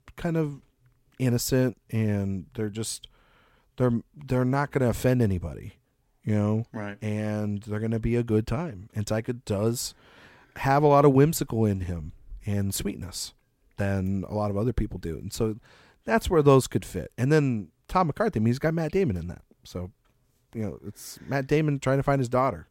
kind of innocent and they're just they're they're not going to offend anybody, you know. Right. And they're going to be a good time. And Taika does have a lot of whimsical in him and sweetness than a lot of other people do, and so that's where those could fit. And then Tom McCarthy, he's got Matt Damon in that, so. You know, it's Matt Damon trying to find his daughter.